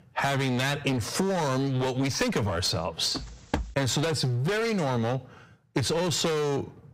having that inform what we think of ourselves, and so that's very normal. It's also